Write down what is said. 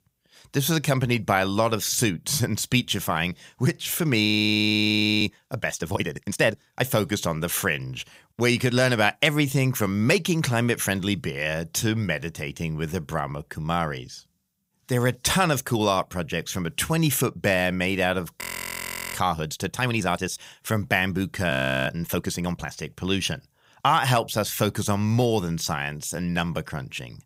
this was accompanied by a lot of suits and speechifying which for me are best avoided instead I focused on the fringe, where you could learn about everything from making climate-friendly beer to meditating with the Brahma Kumaris. There are a ton of cool art projects from a 20-foot bear made out of car hoods to Taiwanese artists from bamboo curtain focusing on plastic pollution. Art helps us focus on more than science and number crunching.